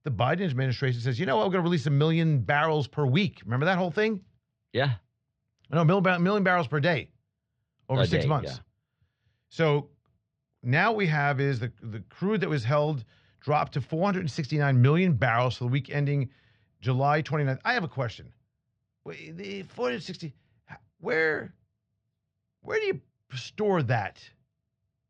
The Biden administration says, "You know what? We're going to release a million barrels per week." Remember that whole thing? Yeah, no, a million barrels per day over a six day, months. Yeah. So now what we have is the the crude that was held dropped to 469 million barrels for the week ending July 29th. I have a question: Wait, the 460, where where do you store that?